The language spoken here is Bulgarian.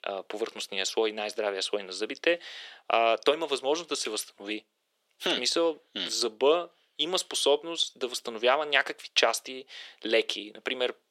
слой, най-здравия слой на зъбите, то има възможност да се възстанови, смисъл, hmm. hmm. зъба има способност да възстановява някакви части леки, например